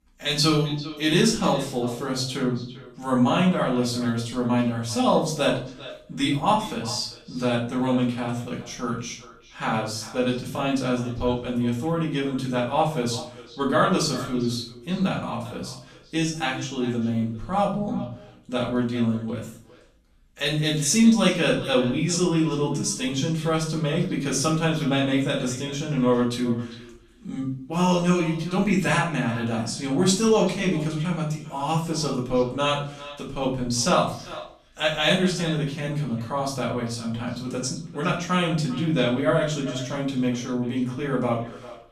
And so it is helpful for us to remind our listeners, to remind ourselves that the office that the Roman Catholic Church has, that it defines as the Pope, and the authority given to that office, regardless of who is in that office, is actually the main problem that we're dealing with. And it seems like a, a weaselly little distinction for us to make because sometimes we might make that distinction in order to, well, no, you can, don't be that mad at us. You know, we're still okay because we're talking about the office of the Pope, not the Pope himself. I, I understand that it can come across that way sometimes, but that's, we're not trying to do that. We are actually just trying to make sure we're being clear about